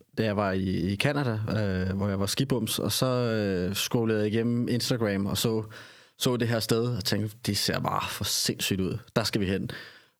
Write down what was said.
Da jeg var i Kanada, øh, hvor jeg var skibums, og så øh, scrollede jeg igennem Instagram og så så det her sted, og tænkte, det ser bare for sindssygt ud. Der skal vi hen.